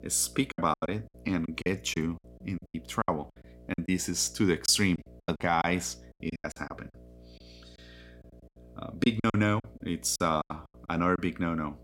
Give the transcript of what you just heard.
speak about it, and get you in deep trouble. And this is to the extreme, but guys. It has happened A big no no it's uh another big no no